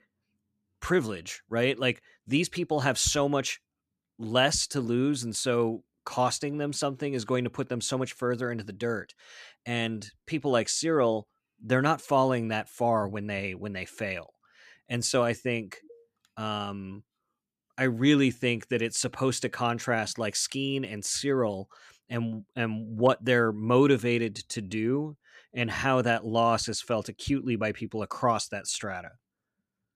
privilege, right? Like these people have so much less to lose and so costing them something is going to put them so much further into the dirt and people like cyril they're not falling that far when they when they fail and so i think um i really think that it's supposed to contrast like skeen and cyril and and what they're motivated to do and how that loss is felt acutely by people across that strata